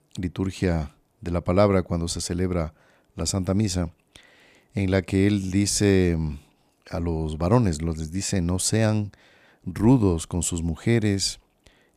liturgia de la palabra cuando se celebra la Santa Misa, en la que él dice a los varones, los dice, no sean rudos con sus mujeres.